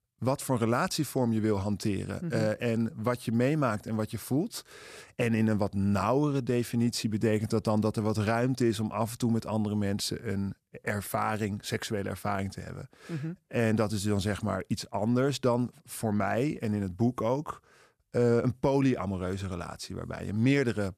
wat voor relatievorm je wil hanteren. Mm-hmm. Uh, en wat je meemaakt en wat je voelt. En in een wat nauwere definitie betekent dat dan... dat er wat ruimte is om af en toe met andere mensen... een ervaring, seksuele ervaring te hebben. Mm-hmm. En dat is dan zeg maar iets anders dan voor mij en in het boek ook... Uh, een polyamoreuze relatie waarbij je meerdere